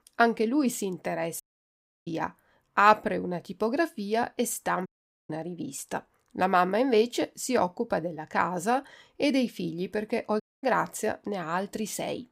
Anche lui si interessa poesia apre una tipografia e stampa una rivista. La mamma invece si occupa della casa e dei figli perché oltre Grazia ne ha altri sei.